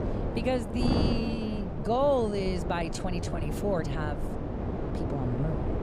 Because the goal is by 2024 to have people on the moon.